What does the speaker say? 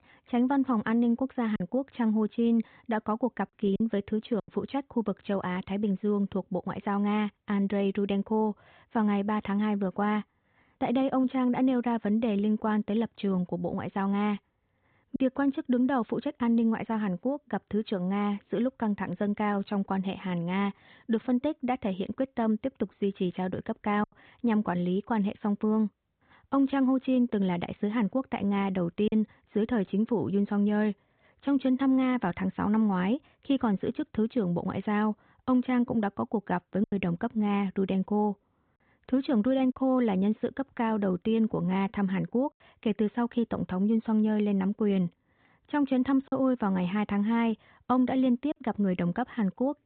tránh văn phòng an ninh quốc gia Hàn Quốc Chang Ho Jin đã có cuộc gặp kín với Thứ trưởng phụ trách khu vực châu Á-Thái Bình Dương thuộc Bộ Ngoại giao Nga Andrei Rudenko vào ngày 3 tháng 2 vừa qua. Tại đây, ông Chang đã nêu ra vấn đề liên quan tới lập trường của Bộ Ngoại giao Nga Việc quan chức đứng đầu phụ trách an ninh ngoại giao Hàn Quốc gặp Thứ trưởng Nga giữa lúc căng thẳng dâng cao trong quan hệ Hàn-Nga được phân tích đã thể hiện quyết tâm tiếp tục duy trì trao đổi cấp cao nhằm quản lý quan hệ song phương. Ông Chang Ho-chin từng là đại sứ Hàn Quốc tại Nga đầu tiên dưới thời chính phủ Yoon Song-yeol. Trong chuyến thăm Nga vào tháng 6 năm ngoái, khi còn giữ chức Thứ trưởng Bộ Ngoại giao, ông Chang cũng đã có cuộc gặp với người đồng cấp Nga Rudenko. Thứ trưởng Rudenko là nhân sự cấp cao đầu tiên của Nga thăm Hàn Quốc kể từ sau khi Tổng thống Yun Song-nyeo lên nắm quyền. Trong chuyến thăm sâu Seoul vào ngày 2 tháng 2, ông đã liên tiếp gặp người đồng cấp Hàn Quốc